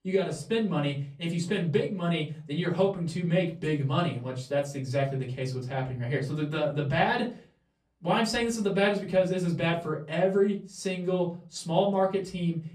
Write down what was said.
you got to spend money. And if you spend big money, then you're hoping to make big money, and which that's exactly the case. What's happening right here? So the, the the bad. Why I'm saying this is the bad is because this is bad for every single small market team